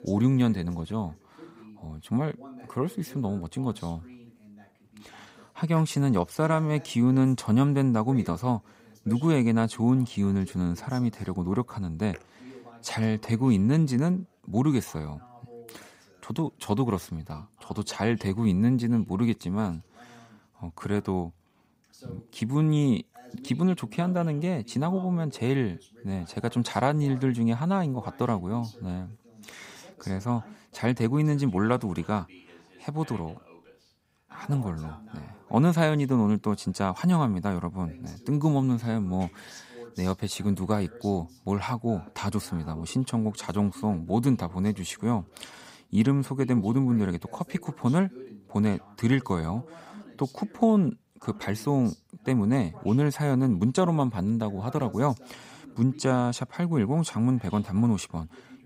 5, 6년 되는 거죠. 어, 정말, 그럴 수 있으면 너무 멋진 거죠. 하경 씨는 옆 사람의 기운은 전염된다고 믿어서 누구에게나 좋은 기운을 주는 사람이 되려고 노력하는데 잘 되고 있는지는 모르겠어요. 저도, 저도 그렇습니다. 저도 잘 되고 있는지는 모르겠지만, 그래도 기분이, 기분을 좋게 한다는 게 지나고 보면 제일, 네, 제가 좀 잘한 일들 중에 하나인 것 같더라고요. 네. 그래서 잘 되고 있는지 몰라도 우리가 해보도록 하는 걸로. 네, 어느 사연이든 오늘 또 진짜 환영합니다, 여러분. 네. 뜬금없는 사연 뭐 네, 옆에 지금 누가 있고 뭘 하고 다 좋습니다. 뭐 신청곡 자정송 모든 다 보내주시고요. 이름 소개된 모든 분들에게 또 커피 쿠폰을 보내드릴 거예요. 또 쿠폰 그 발송 때문에 오늘 사연은 문자로만 받는다고 하더라고요. 문자샵 8910 장문 100원 단문 50원.